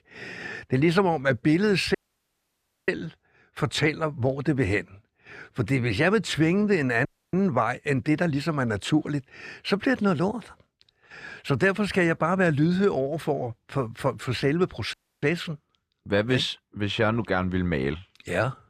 Det er ligesom om, at billedet selv fortæller, hvor det vil hen. Fordi hvis jeg vil tvinge det en anden vej, end det, der ligesom er naturligt, så bliver det noget lort. Så derfor skal jeg bare være lydhø over for, for, for, for selve processen. Hvad hvis ja. hvis jeg nu gerne vil male? Ja.